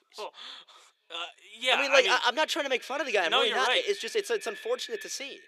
Oh. Uh, yeah. I mean, like, I mean, I'm not trying to make fun of the guy. I'm no, really you're not right. It's just it's it's unfortunate to see.